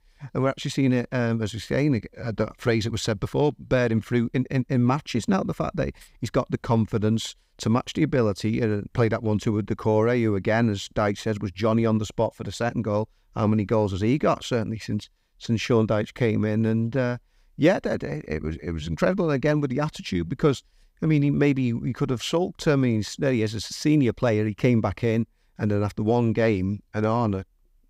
And we're actually seeing it, um, as we was saying, the phrase that was said before, bearing fruit in, in, in matches. Now, the fact that he's got the confidence to match the ability and uh, play that one two with the core, who again, as Dyke says, was Johnny on the spot for the second goal. How many goals has he got, certainly, since since Sean Deitch came in? And. Uh, yeah, it was. It was incredible and again with the attitude because I mean, maybe he could have sulked. I mean, there he is, as a senior player. He came back in, and then after one game, an Arna